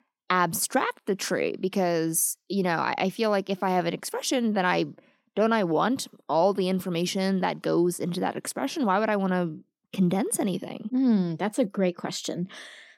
abstract the tree because you know i, I feel like if i have an expression then i don't i want all the information that goes into that expression why would i want to condense anything mm, that's a great question